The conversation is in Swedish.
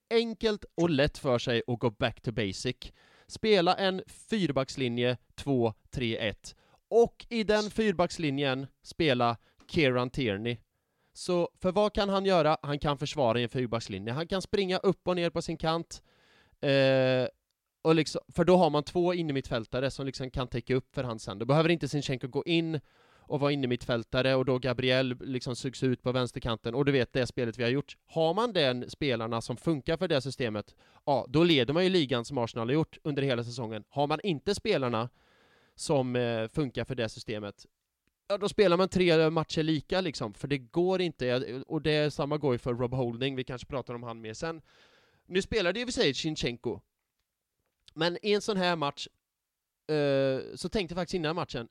enkelt och lätt för sig och gå back to basic. Spela en fyrbackslinje, 2-3-1 och i den fyrbackslinjen spela Kieran Tierney så för vad kan han göra? Han kan försvara i en fyrbackslinje han kan springa upp och ner på sin kant eh, och liksom, för då har man två innermittfältare som liksom kan täcka upp för hans sen då behöver inte sin Sinchenko gå in och vara innermittfältare och då Gabriel liksom sugs ut på vänsterkanten och du vet det spelet vi har gjort har man den spelarna som funkar för det systemet ja då leder man ju ligan som Arsenal har gjort under hela säsongen har man inte spelarna som funkar för det systemet ja, då spelar man tre matcher lika liksom för det går inte, och det är samma ju för Rob Holding vi kanske pratar om han mer sen nu spelade ju, vi säger, men i en sån här match eh, så tänkte jag faktiskt innan matchen